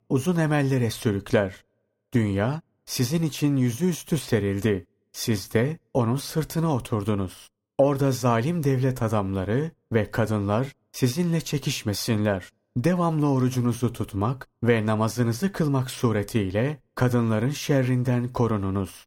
uzun emellere sürükler. Dünya sizin için yüzü üstü serildi. Siz de onun sırtına oturdunuz. Orada zalim devlet adamları ve kadınlar sizinle çekişmesinler. Devamlı orucunuzu tutmak ve namazınızı kılmak suretiyle kadınların şerrinden korununuz.